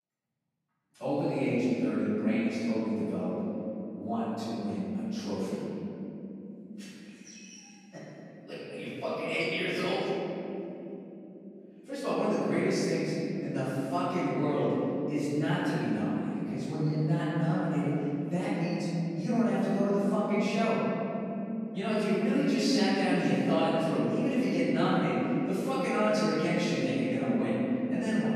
over the age of 30, brain is totally developed, want to win a trophy. what are you fucking eight years old? First of all, one of the greatest things in the fucking world is not to be nominated. Because when you're not nominated, that means you don't have to go to the fucking show. You know, if you really just sat down and you thought it through, even if you get nominated, the fucking odds are against you that you're going to win. And then